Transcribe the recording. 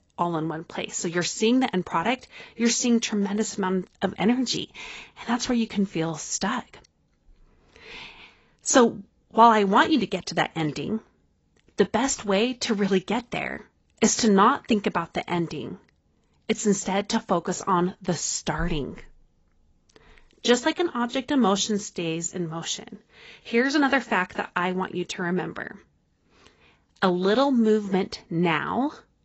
all in one place so you're seeing the end product you're seeing tremendous amount of energy and that's where you can feel stuck so while i want you to get to that ending the best way to really get there is to not think about the ending it's instead to focus on the starting just like an object in motion stays in motion here's another fact that i want you to remember a little movement now